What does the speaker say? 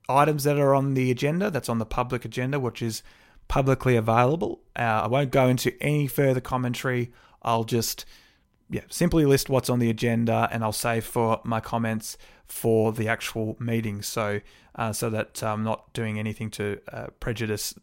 Items that are on the agenda—that's on the public agenda, which is publicly available. Uh, I won't go into any further commentary. I'll just, yeah, simply list what's on the agenda, and I'll save for my comments for the actual meeting. So, uh, so that I'm not doing anything to uh, prejudice